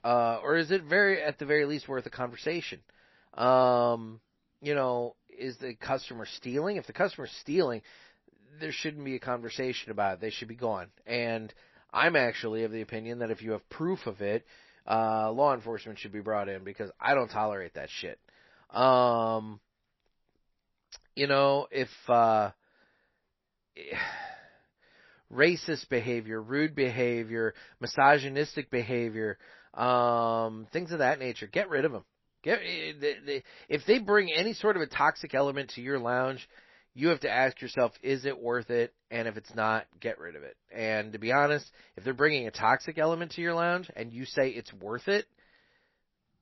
or is it very at the very least worth a conversation? Um, you know, is the customer stealing? If the customer's stealing, there shouldn't be a conversation about it. They should be gone. And I'm actually of the opinion that if you have proof of it, uh, law enforcement should be brought in because I don't tolerate that shit. Um, you know, if uh, racist behavior, rude behavior, misogynistic behavior, um, things of that nature, get rid of them. Get they, they, if they bring any sort of a toxic element to your lounge, you have to ask yourself: Is it worth it? And if it's not, get rid of it. And to be honest, if they're bringing a toxic element to your lounge and you say it's worth it,